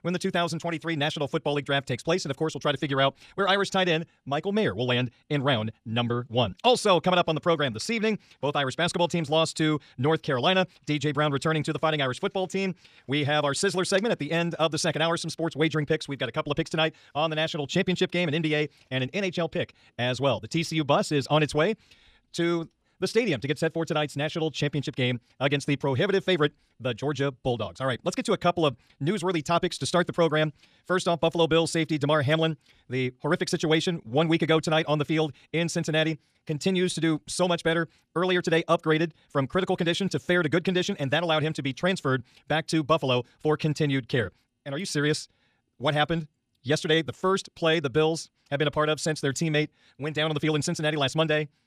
when the 2023 National Football League Draft takes place. And of course, we'll try to figure out where Irish tight end Michael Mayer will land in round number one. Also, coming up on the program this evening, both Irish basketball teams lost to North Carolina. DJ Brown returning to the fighting Irish football team. We have our sizzler segment at the end of the second hour. Some sports wagering picks. We've got a couple of picks tonight on the national championship game, an NBA, and an NHL pick as well. The TCU bus is on its way to the stadium to get set for tonight's national championship game against the prohibitive favorite, the Georgia Bulldogs. All right, let's get to a couple of newsworthy topics to start the program. first off, buffalo bills safety damar hamlin. the horrific situation one week ago tonight on the field in cincinnati continues to do so much better. earlier today, upgraded from critical condition to fair to good condition, and that allowed him to be transferred back to buffalo for continued care. and are you serious? what happened? Yesterday, the first play the Bills have been a part of since their teammate went down on the field in Cincinnati last Monday,